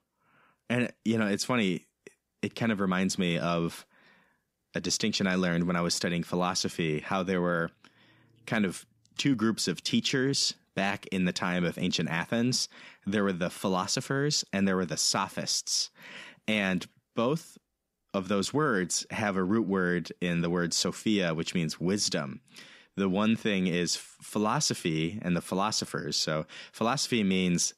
and you know it's funny it kind of reminds me of a distinction i learned when i was studying philosophy how there were kind of two groups of teachers back in the time of ancient athens there were the philosophers and there were the sophists and both of those words have a root word in the word sophia which means wisdom the one thing is philosophy and the philosophers so philosophy means